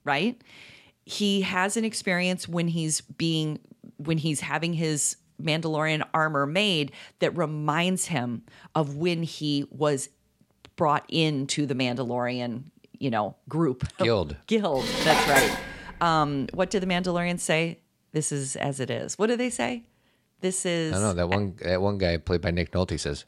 right? He has an experience when he's being, when he's having his Mandalorian armor made that reminds him of when he was brought into the Mandalorian, you know, group guild. Guild, that's right. Um, what do the Mandalorians say? This is as it is. What do they say? this is i don't know that one guy played by nick nolte says